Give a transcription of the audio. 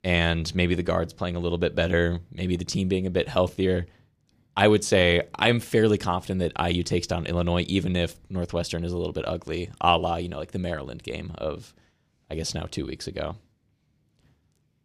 and maybe the guards playing a little bit better, maybe the team being a bit healthier, I would say I'm fairly confident that IU takes down Illinois, even if Northwestern is a little bit ugly, a la you know like the Maryland game of, I guess now two weeks ago.